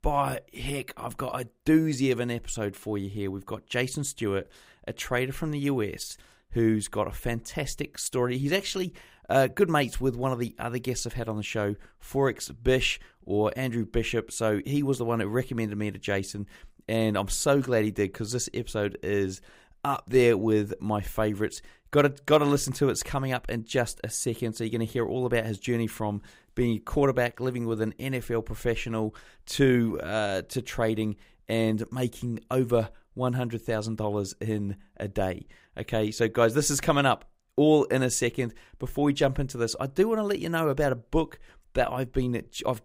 by heck, I've got a doozy of an episode for you here. We've got Jason Stewart, a trader from the US, who's got a fantastic story. He's actually a good mates with one of the other guests I've had on the show, Forex Bish or Andrew Bishop. So he was the one who recommended me to Jason, and I'm so glad he did because this episode is. Up there with my favourites. Got to got to listen to. It. It's coming up in just a second. So you're going to hear all about his journey from being a quarterback, living with an NFL professional, to uh, to trading and making over one hundred thousand dollars in a day. Okay, so guys, this is coming up all in a second. Before we jump into this, I do want to let you know about a book that I've been. I've